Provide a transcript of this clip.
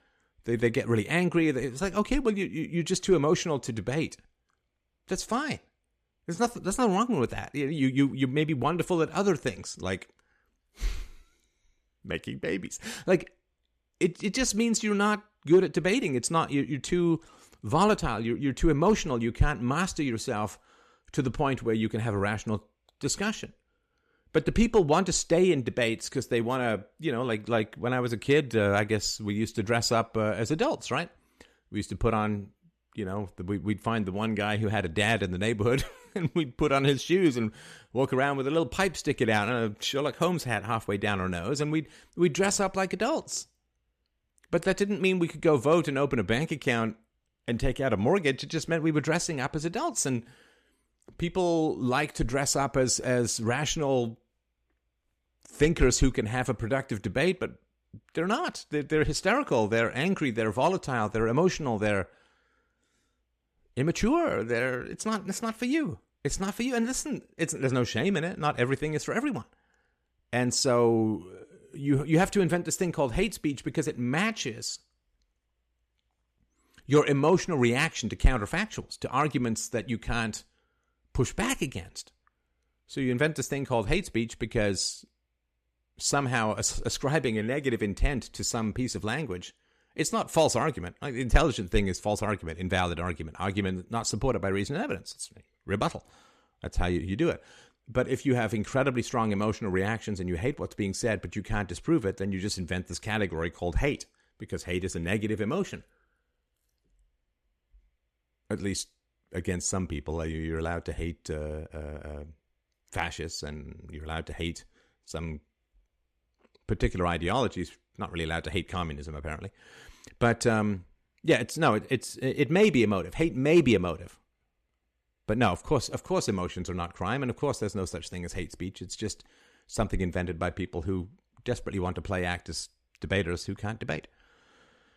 They, they get really angry. It's like, okay, well, you, you're just too emotional to debate that's fine there's nothing, there's nothing wrong with that you, you you may be wonderful at other things like making babies like it, it just means you're not good at debating it's not you're, you're too volatile you're, you're too emotional you can't master yourself to the point where you can have a rational discussion but the people want to stay in debates because they want to you know like like when i was a kid uh, i guess we used to dress up uh, as adults right we used to put on you know, we'd find the one guy who had a dad in the neighborhood, and we'd put on his shoes and walk around with a little pipe stick it out and a Sherlock Holmes hat halfway down our nose, and we'd we'd dress up like adults. But that didn't mean we could go vote and open a bank account and take out a mortgage. It just meant we were dressing up as adults. And people like to dress up as as rational thinkers who can have a productive debate, but they're not. They're, they're hysterical. They're angry. They're volatile. They're emotional. They're immature They're, it's not it's not for you it's not for you and listen it's, there's no shame in it not everything is for everyone and so you you have to invent this thing called hate speech because it matches your emotional reaction to counterfactuals to arguments that you can't push back against so you invent this thing called hate speech because somehow as- ascribing a negative intent to some piece of language it's not false argument. Like, the intelligent thing is false argument, invalid argument, argument not supported by reason and evidence. it's a rebuttal. that's how you, you do it. but if you have incredibly strong emotional reactions and you hate what's being said, but you can't disprove it, then you just invent this category called hate. because hate is a negative emotion. at least against some people. you're allowed to hate uh, uh, fascists and you're allowed to hate some particular ideologies. Not really allowed to hate communism, apparently. But um, yeah, it's no, it, it's it may be a motive. Hate may be a motive, but no, of course, of course, emotions are not crime, and of course, there's no such thing as hate speech. It's just something invented by people who desperately want to play act as debaters who can't debate.